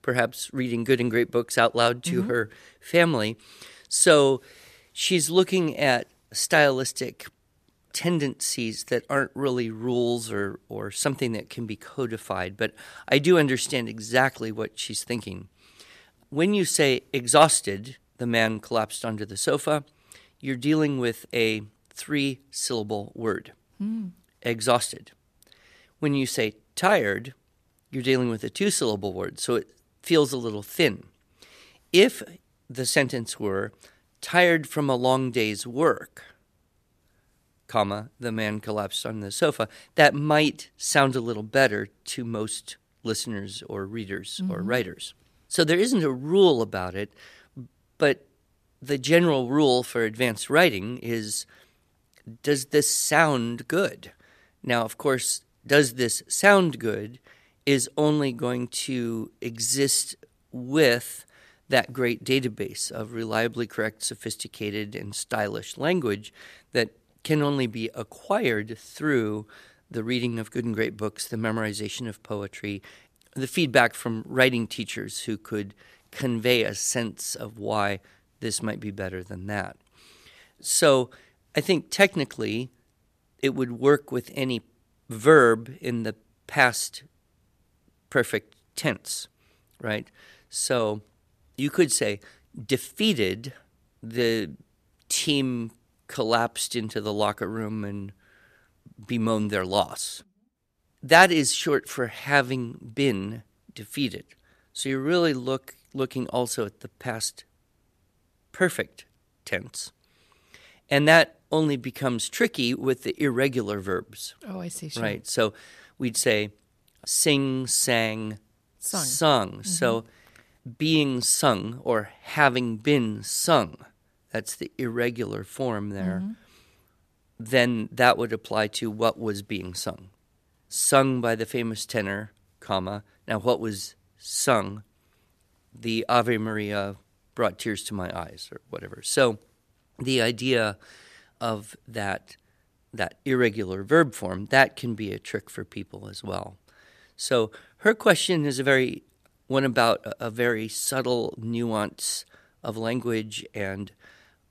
perhaps reading good and great books out loud to mm-hmm. her family. So she's looking at stylistic tendencies that aren't really rules or, or something that can be codified. But I do understand exactly what she's thinking. When you say exhausted, the man collapsed onto the sofa, you're dealing with a three-syllable word. Mm. Exhausted. When you say tired, you're dealing with a two syllable word, so it feels a little thin. If the sentence were tired from a long day's work, comma, the man collapsed on the sofa, that might sound a little better to most listeners or readers mm-hmm. or writers. So, there isn't a rule about it, but the general rule for advanced writing is does this sound good? Now, of course, does this sound good is only going to exist with that great database of reliably correct, sophisticated, and stylish language that can only be acquired through the reading of good and great books, the memorization of poetry. The feedback from writing teachers who could convey a sense of why this might be better than that. So I think technically it would work with any verb in the past perfect tense, right? So you could say, Defeated, the team collapsed into the locker room and bemoaned their loss. That is short for having been defeated. So you're really look, looking also at the past perfect tense. And that only becomes tricky with the irregular verbs. Oh, I see. Sure. Right. So we'd say sing, sang, Song. sung. Mm-hmm. So being sung or having been sung, that's the irregular form there. Mm-hmm. Then that would apply to what was being sung sung by the famous tenor comma now what was sung the ave maria brought tears to my eyes or whatever so the idea of that that irregular verb form that can be a trick for people as well so her question is a very one about a, a very subtle nuance of language and